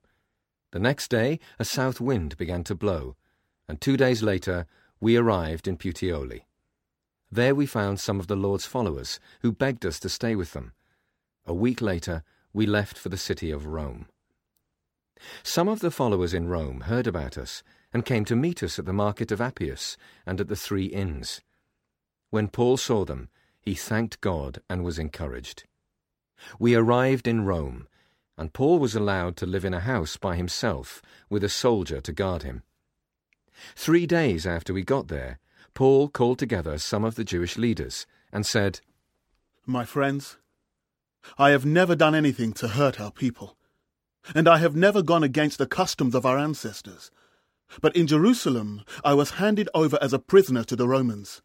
The next day, a south wind began to blow, and two days later, we arrived in Puteoli. There we found some of the Lord's followers who begged us to stay with them. A week later we left for the city of Rome. Some of the followers in Rome heard about us and came to meet us at the market of Appius and at the three inns. When Paul saw them, he thanked God and was encouraged. We arrived in Rome, and Paul was allowed to live in a house by himself with a soldier to guard him. Three days after we got there, Paul called together some of the Jewish leaders and said, My friends, I have never done anything to hurt our people, and I have never gone against the customs of our ancestors. But in Jerusalem, I was handed over as a prisoner to the Romans.